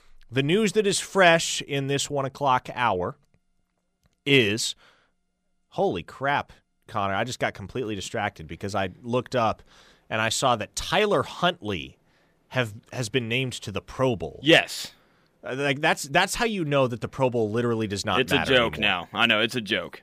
the news that is fresh in this one o'clock hour is holy crap, Connor! I just got completely distracted because I looked up and I saw that Tyler Huntley have has been named to the Pro Bowl. Yes, like that's that's how you know that the Pro Bowl literally does not. It's matter a joke anymore. now. I know it's a joke.